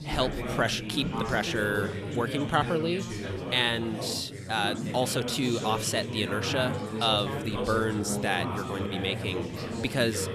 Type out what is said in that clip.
help press- keep the pressure working properly okay. and uh also to offset the inertia of the burns that you're going to be making because